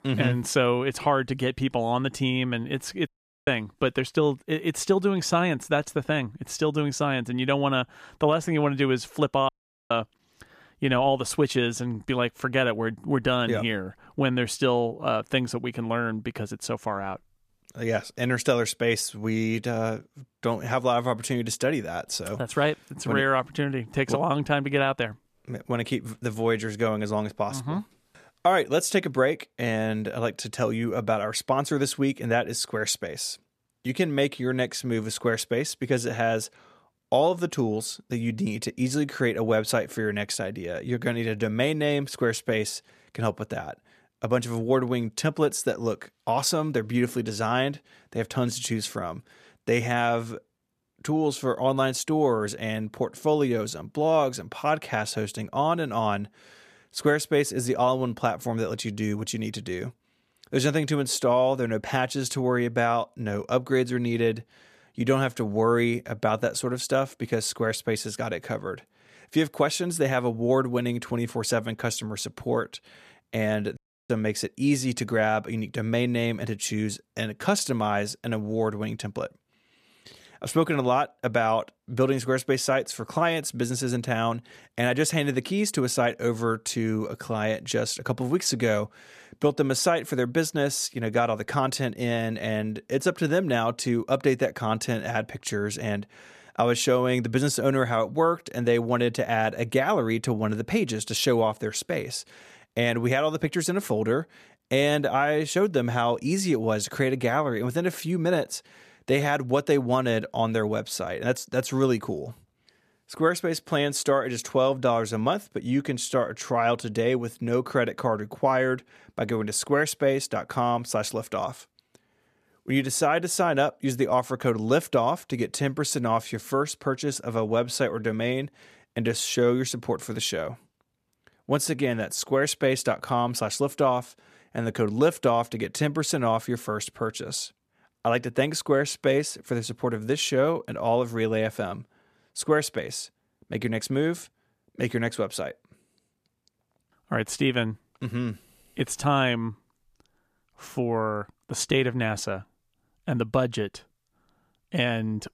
and so it's hard to get people on the team and it's it's thing but they're still it's still doing science that's the thing it's still doing science and you don't want to the last thing you want to do is flip off the you know all the switches and be like forget it we're, we're done yep. here when there's still uh, things that we can learn because it's so far out yes interstellar space we uh, don't have a lot of opportunity to study that so that's right it's a when rare you, opportunity it takes well, a long time to get out there Want to keep the Voyagers going as long as possible. Uh-huh. All right, let's take a break. And I'd like to tell you about our sponsor this week, and that is Squarespace. You can make your next move with Squarespace because it has all of the tools that you need to easily create a website for your next idea. You're going to need a domain name. Squarespace can help with that. A bunch of award winning templates that look awesome. They're beautifully designed, they have tons to choose from. They have Tools for online stores and portfolios and blogs and podcast hosting, on and on. Squarespace is the all in one platform that lets you do what you need to do. There's nothing to install, there are no patches to worry about, no upgrades are needed. You don't have to worry about that sort of stuff because Squarespace has got it covered. If you have questions, they have award winning 24 7 customer support, and their system makes it easy to grab a unique domain name and to choose and customize an award winning template i've spoken a lot about building squarespace sites for clients businesses in town and i just handed the keys to a site over to a client just a couple of weeks ago built them a site for their business you know got all the content in and it's up to them now to update that content add pictures and i was showing the business owner how it worked and they wanted to add a gallery to one of the pages to show off their space and we had all the pictures in a folder and i showed them how easy it was to create a gallery and within a few minutes they had what they wanted on their website, and that's, that's really cool. Squarespace plans start at just twelve dollars a month, but you can start a trial today with no credit card required by going to squarespace.com/liftoff. When you decide to sign up, use the offer code LIFTOFF to get ten percent off your first purchase of a website or domain, and to show your support for the show. Once again, that's squarespace.com/liftoff and the code LIFTOFF to get ten percent off your first purchase i'd like to thank squarespace for the support of this show and all of relay fm squarespace make your next move make your next website all right stephen mm-hmm. it's time for the state of nasa and the budget and